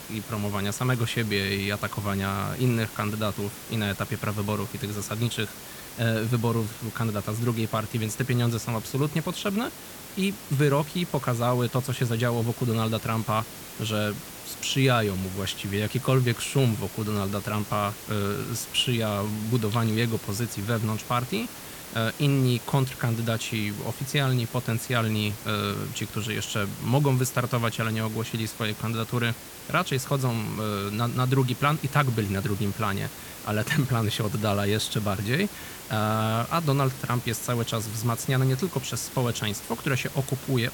i promowania samego siebie i atakowania innych kandydatów i na etapie prawyborów i tych zasadniczych wyborów kandydata z drugiej partii. Więc te pieniądze są absolutnie potrzebne i wyroki pokazały to, co się zadziało wokół Donalda Trumpa, że sprzyjają mu właściwie jakikolwiek szum wokół Donalda Trumpa, y, sprzyja budowaniu jego pozycji wewnątrz partii. Y, inni kontrkandydaci oficjalni, potencjalni, y, ci, którzy jeszcze mogą wystartować, ale nie ogłosili swojej kandydatury. Raczej schodzą na, na drugi plan i tak byli na drugim planie, ale ten plan się oddala jeszcze bardziej. A Donald Trump jest cały czas wzmacniany nie tylko przez społeczeństwo, które się okupuje